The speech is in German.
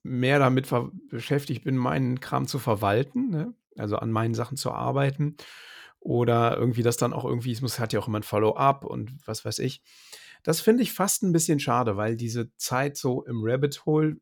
mehr damit ver- beschäftigt bin, meinen Kram zu verwalten, ne? also an meinen Sachen zu arbeiten. Oder irgendwie das dann auch irgendwie, es muss hat ja auch immer ein Follow-up und was weiß ich. Das finde ich fast ein bisschen schade, weil diese Zeit so im Rabbit-Hole,